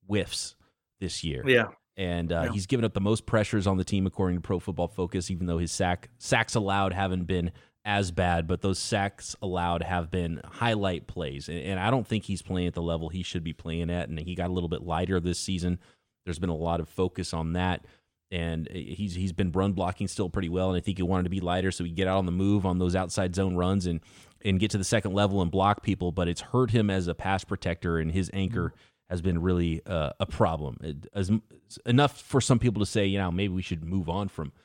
Whiffs this year, yeah, and uh, yeah. he's given up the most pressures on the team, according to Pro Football Focus. Even though his sack sacks allowed haven't been as bad, but those sacks allowed have been highlight plays. And, and I don't think he's playing at the level he should be playing at. And he got a little bit lighter this season. There's been a lot of focus on that, and he's he's been run blocking still pretty well. And I think he wanted to be lighter so he get out on the move on those outside zone runs and and get to the second level and block people. But it's hurt him as a pass protector and his anchor. Mm-hmm. Has been really uh, a problem. It, as, enough for some people to say, you know, maybe we should move on from